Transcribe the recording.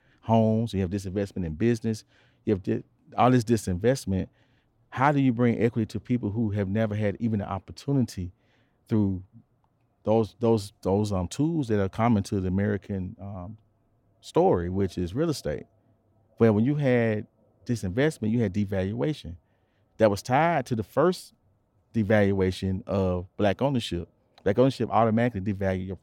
homes, you have disinvestment in business, you have di- all this disinvestment, how do you bring equity to people who have never had even an opportunity through? Those those those um, tools that are common to the American um, story, which is real estate. Well, when you had this investment, you had devaluation. That was tied to the first devaluation of black ownership. Black ownership automatically devalued your